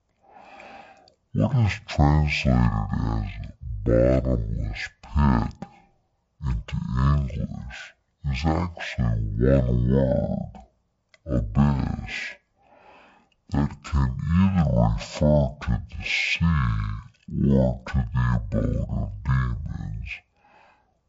What is translated as bottomless pit into English is actually one word, abyss, that can either refer to the sea or to the abode of demons,